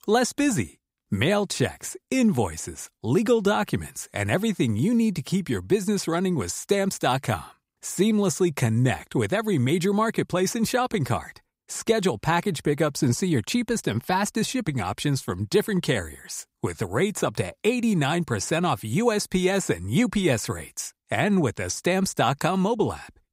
less busy. Mail checks, invoices, legal documents, and everything you need to keep your business running with Stamps.com seamlessly connect with every major marketplace and shopping cart. Schedule package pickups and see your cheapest and fastest shipping options from different carriers. With rates up to 89% off USPS and UPS rates. And with the Stamps.com mobile app,